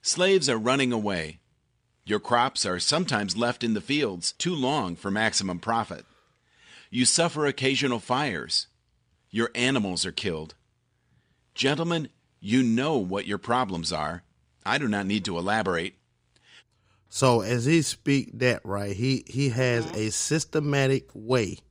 slaves are running away your crops are sometimes left in the fields too long for maximum profit you suffer occasional fires your animals are killed gentlemen you know what your problems are i do not need to elaborate. so as he speak that right he he has a systematic way